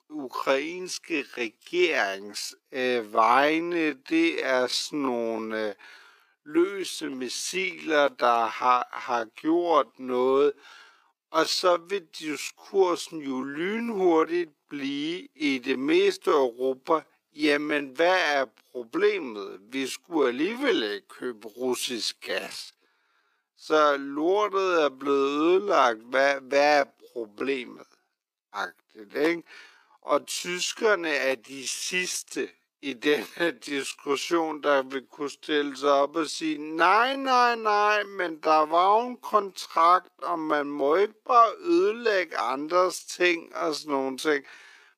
ukrainske regerings uh, vegne. Det er sådan nogle uh, løse missiler, der har, har gjort noget. Og så vil diskursen jo lynhurtigt blive i det meste af Europa, jamen hvad er problemet? Vi skulle alligevel ikke købe russisk gas. Så lortet er blevet ødelagt. Hvad, hvad er problemet? Og tyskerne er de sidste i den her diskussion, der vil kunne stille sig op og sige, nej, nej, nej, men der var jo en kontrakt, og man må ikke bare ødelægge andres ting og sådan nogle ting,